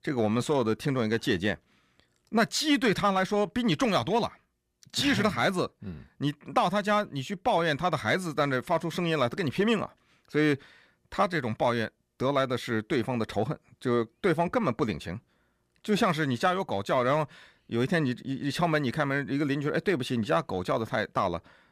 这个我们所有的听众应该借鉴。那鸡对他来说比你重要多了，鸡是他孩子。嗯，你到他家，你去抱怨他的孩子在那发出声音来，他跟你拼命啊！所以他这种抱怨得来的是对方的仇恨，就对方根本不领情。就像是你家有狗叫，然后有一天你一一敲门，你开门，一个邻居说：“哎，对不起，你家狗叫的太大